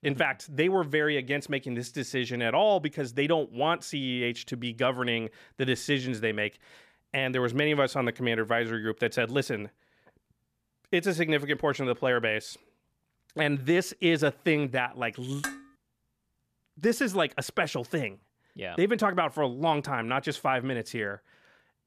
fact, they were very against making this decision at all because they don't want CEDH to be governing the decisions they make. And there was many of us on the Commander advisory group that said, listen, it's a significant portion of the player base. And this is a thing that like... This is like a special thing. Yeah, they've been talking about it for a long time, not just five minutes here.